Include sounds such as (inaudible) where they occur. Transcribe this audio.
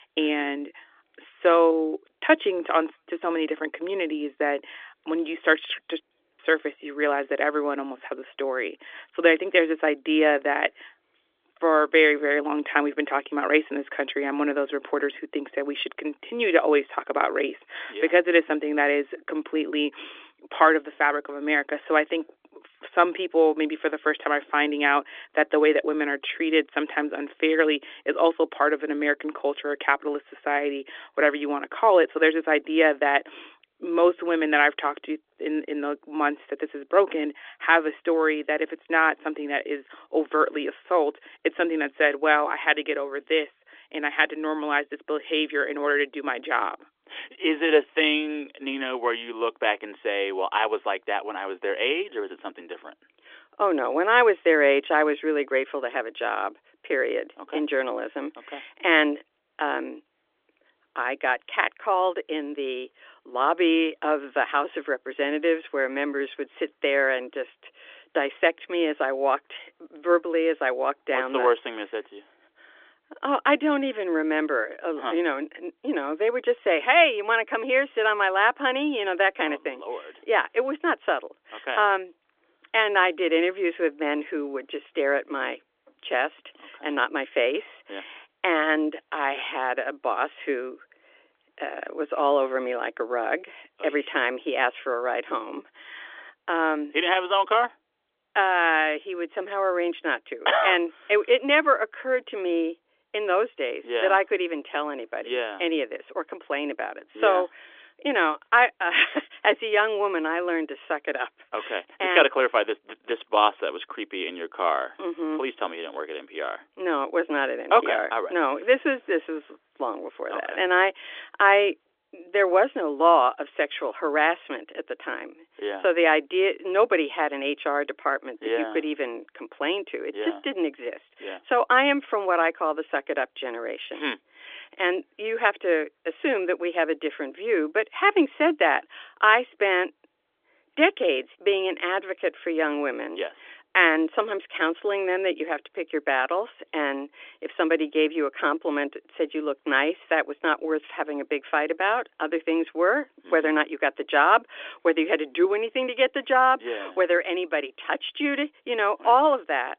and so touching to on to so many different communities that when you start to surface, you realize that everyone almost has a story. So that I think there's this idea that, for a very very long time we've been talking about race in this country. I'm one of those reporters who thinks that we should continue to always talk about race yeah. because it is something that is completely part of the fabric of America. So I think some people maybe for the first time are finding out that the way that women are treated sometimes unfairly is also part of an American culture, a capitalist society, whatever you want to call it. So there's this idea that most women that i've talked to in in the months that this is broken have a story that if it's not something that is overtly assault it's something that said well i had to get over this and i had to normalize this behavior in order to do my job is it a thing nina where you look back and say well i was like that when i was their age or is it something different oh no when i was their age i was really grateful to have a job period okay. in journalism okay and um I got catcalled in the lobby of the House of Representatives where members would sit there and just dissect me as I walked verbally as I walked down. What's the, the worst thing they said to you? Oh, I don't even remember. Huh. Uh, you know, n- you know, they would just say, "Hey, you want to come here sit on my lap, honey?" You know, that kind of oh, thing. Lord. Yeah, it was not subtle. Okay. Um, and I did interviews with men who would just stare at my chest okay. and not my face. Yeah. And I had a boss who uh, was all over me like a rug every time he asked for a ride home. Um, he didn't have his own car? Uh, he would somehow arrange not to. (coughs) and it, it never occurred to me in those days yeah. that i could even tell anybody yeah. any of this or complain about it so yeah. you know i uh, (laughs) as a young woman i learned to suck it up okay and just got to clarify this this boss that was creepy in your car mm-hmm. please tell me he didn't work at npr no it was not at npr okay All right. no this was this was long before that okay. and i i there was no law of sexual harassment at the time. Yeah. So, the idea, nobody had an HR department that yeah. you could even complain to. It yeah. just didn't exist. Yeah. So, I am from what I call the suck it up generation. Hmm. And you have to assume that we have a different view. But having said that, I spent decades being an advocate for young women. Yes. And sometimes counseling them that you have to pick your battles and if somebody gave you a compliment said you looked nice, that was not worth having a big fight about. Other things were whether mm-hmm. or not you got the job, whether you had to do anything to get the job, yeah. whether anybody touched you, to, you know, yeah. all of that.